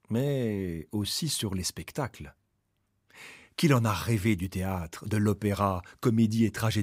mais aussi sur les spectacles. Qu'il en a rêvé du théâtre, de l'opéra, comédie et